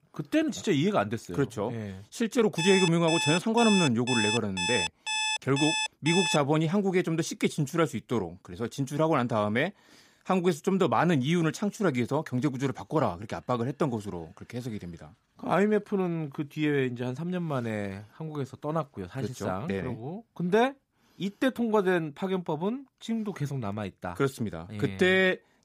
그때는 진짜 이해가 안 됐어요. 그렇죠. 네. 실제로 구제금융하고 전혀 상관없는 요구를 내걸었는데 결국 미국 자본이 한국에 좀더 쉽게 진출할 수 있도록 그래서 진출하고 난 다음에. 한국에서 좀더 많은 이윤을 창출하기 위해서 경제구조를 바꿔라 그렇게 압박을 했던 것으로 그렇게 해석이 됩니다. IMF는 그 뒤에 이제 한 3년 만에 한국에서 떠났고요. 사실상. 그 그렇죠. 네. 근데 이때 통과된 파견법은 지금도 계속 남아있다. 그렇습니다. 예. 그때